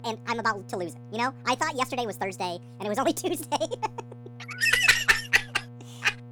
and I'm about to lose it. You know, I thought yesterday was Thursday and it was only Tuesday.